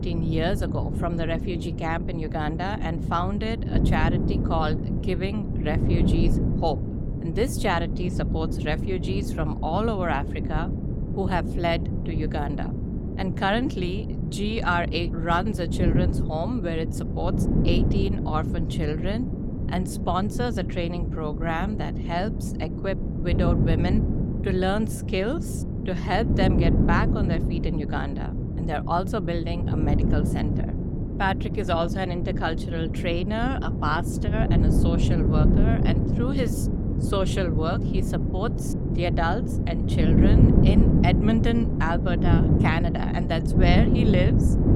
years ago from the refugee camp in Uganda and founded a charity called Giving Refugees Hope. And this charity supports refugees from all over Africa. Who have fled to Uganda, and currently GRA runs a children's home where it supports 18 orphan children and sponsors a training program that helps equip widowed women to learn skills to help them get back on their feet in Uganda. And they're also building a medical center. Patrick is also an intercultural trainer, a pastor, and a social worker. And through his social work, he supports. The adults and children in Edmonton, Alberta, Canada. And that's where he lives